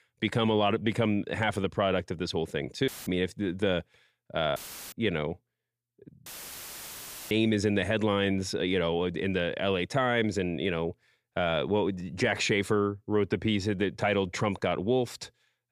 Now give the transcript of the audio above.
become a lot of become half of the product of this whole thing too. I mean, if the, the uh, you know name is in the headlines, you know, in the L.A. Times, and you know, uh, what well, Jack Schaefer wrote the piece that titled "Trump Got Wolfed." Uh,